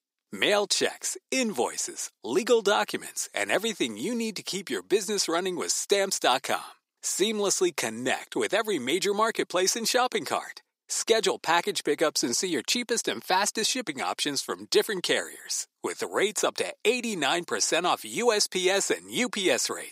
Mail checks, invoices, legal documents, and everything you need to keep your business running with Stamps.com seamlessly connect with every major marketplace and shopping cart. Schedule package pickups and see your cheapest and fastest shipping options from different carriers with rates up to 89% off USPS and UPS